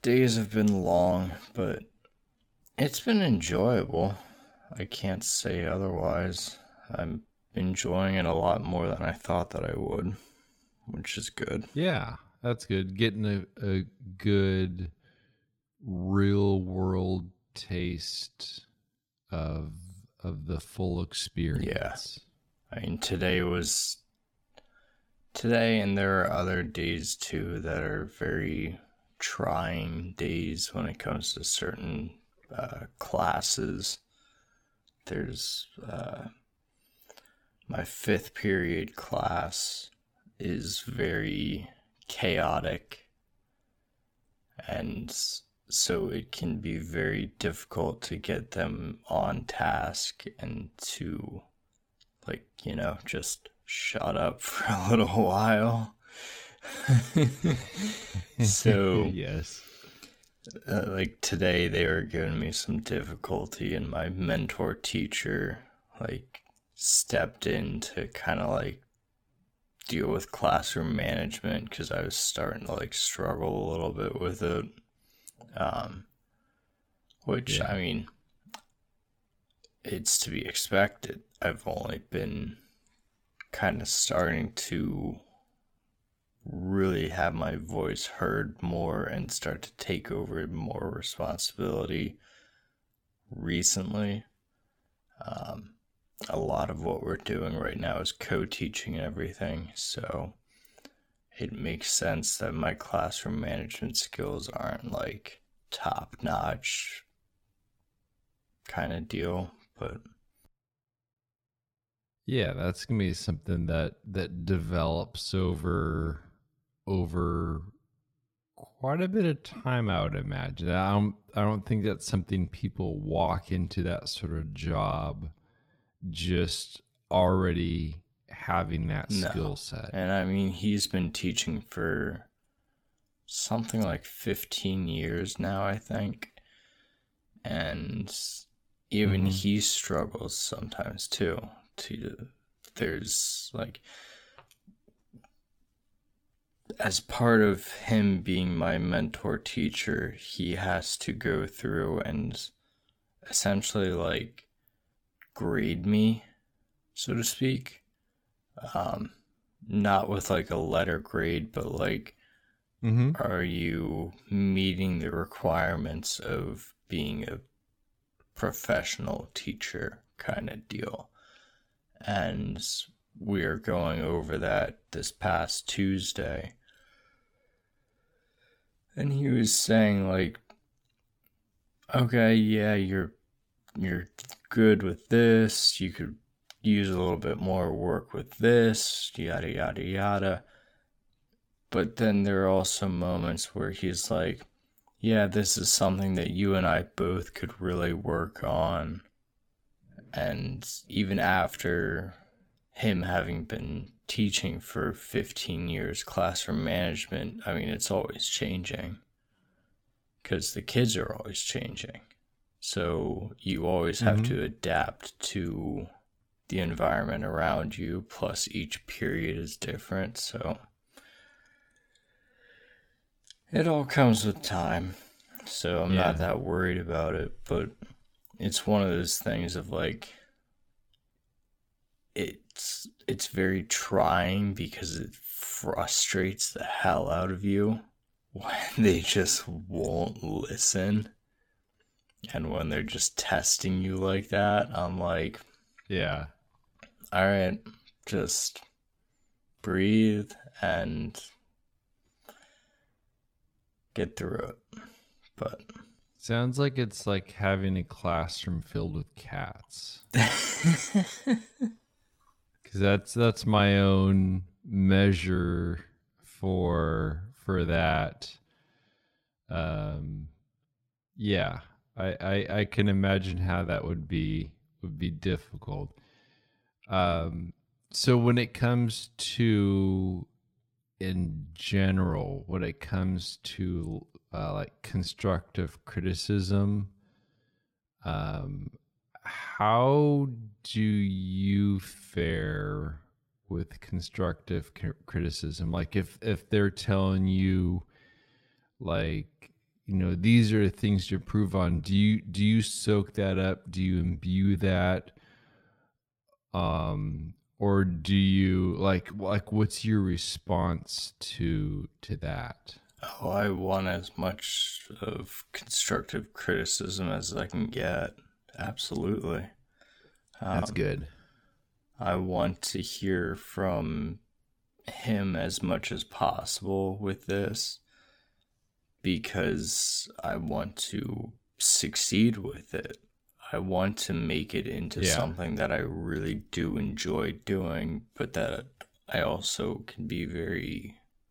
days have been long, but it's been enjoyable. I can't say otherwise. I'm enjoying it a lot more than I thought that I would, which is good. Yeah, that's good. Getting a, a good real world taste of of the full experience. Yes, yeah. I mean today was today, and there are other days too that are very trying days when it comes to certain uh, classes. There's uh, my fifth period class is very chaotic and so it can be very difficult to get them on task and to like you know just shut up for a little while so yes uh, like today they were giving me some difficulty and my mentor teacher like stepped in to kind of like deal with classroom management because i was starting to like struggle a little bit with it um which yeah. i mean it's to be expected i've only been kind of starting to Really have my voice heard more and start to take over more responsibility. Recently, um, a lot of what we're doing right now is co-teaching and everything, so it makes sense that my classroom management skills aren't like top-notch kind of deal. But yeah, that's gonna be something that that develops over over quite a bit of time. I would imagine. I don't, I don't think that's something people walk into that sort of job just already having that skill set. No. And I mean he's been teaching for something like 15 years now I think. And even mm-hmm. he struggles sometimes too. To there's like as part of him being my mentor teacher, he has to go through and essentially like grade me, so to speak. Um not with like a letter grade, but like mm-hmm. are you meeting the requirements of being a professional teacher kind of deal. And we are going over that this past Tuesday. And he was saying like, Okay, yeah, you're you're good with this, you could use a little bit more work with this, yada yada yada. But then there are also moments where he's like, Yeah, this is something that you and I both could really work on and even after him having been teaching for fifteen years classroom management, I mean it's always changing because the kids are always changing. So you always mm-hmm. have to adapt to the environment around you plus each period is different so it all comes with time so i'm yeah. not that worried about it but it's one of those things of like it's it's very trying because it frustrates the hell out of you when they just won't listen and when they're just testing you like that i'm like yeah all right just breathe and get through it but sounds like it's like having a classroom filled with cats that's, that's my own measure for, for that. Um, yeah. I, I can imagine how that would be, would be difficult. Um, so when it comes to, in general, when it comes to uh, like constructive criticism, um, how do you fare with constructive criticism? Like if, if they're telling you like, you know, these are the things to improve on. Do you, do you soak that up? Do you imbue that? Um. Or do you like like what's your response to to that? Oh, I want as much of constructive criticism as I can get. Absolutely, that's um, good. I want to hear from him as much as possible with this because I want to succeed with it. I want to make it into yeah. something that I really do enjoy doing, but that I also can be very